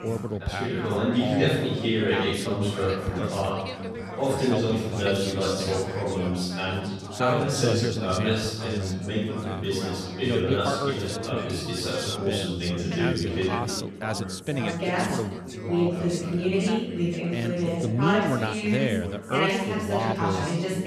orbital pattern are all. Absolutely perfect for helping life sustain on our Earth. So, so here's an example: is um, you know, we our Earth is tilted and it spins, and as it oscill- as it's spinning, it it sort of wobbles a bit. And if the Moon were not there, the Earth would wobble.